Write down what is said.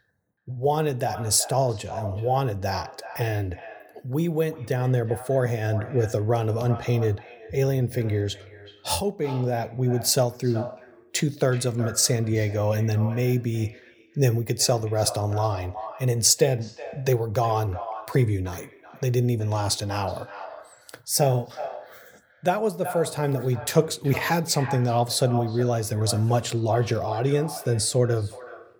wanted that nostalgia and wanted that and we went down there beforehand with a run of unpainted alien figures hoping that we would sell through two-thirds of them at san diego and then maybe then we could sell the rest online and instead they were gone preview night they didn't even last an hour so that was the first time that we took we had something that all of a sudden we realized there was a much larger audience than sort of